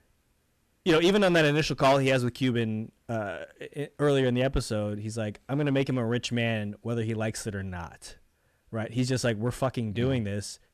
you know even on that initial call he has with cuban uh, I- earlier in the episode he's like i'm gonna make him a rich man whether he likes it or not right he's just like we're fucking doing this